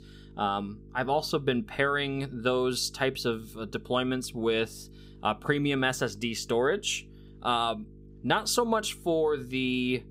um, I've also been pairing those types of deployments with uh, premium SSD storage. Um, not so much for the